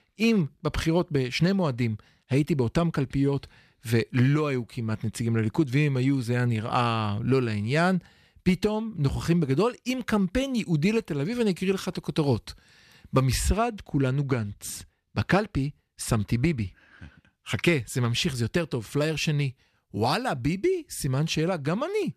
אם בבחירות בשני מועדים הייתי באותם קלפיות ולא היו כמעט נציגים לליכוד ואם הם היו זה היה נראה לא לעניין, פתאום נוכחים בגדול עם קמפיין ייעודי לתל אביב, אני אקריא לך את הכותרות. במשרד כולנו גנץ, בקלפי שמתי ביבי. חכה, זה ממשיך, זה יותר טוב, פלייר שני. וואלה, ביבי? סימן שאלה, גם אני.